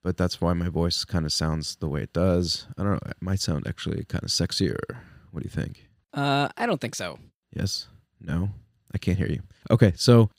but that's why my voice kind of sounds the way it does. I don't know. It might sound actually kind of sexier. What do you think? Uh, I don't think so. Yes? No? I can't hear you. Okay. So